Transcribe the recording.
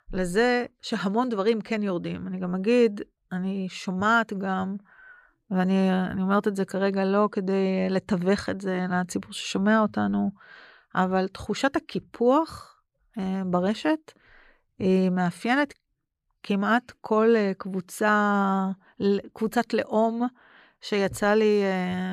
לזה שהמון דברים כן יורדים, אני גם אגיד, אני שומעת גם, ואני אומרת את זה כרגע לא כדי לתווך את זה לציבור ששומע אותנו, אבל תחושת הקיפוח אה, ברשת היא מאפיינת כמעט כל קבוצה, קבוצת לאום שיצא לי אה,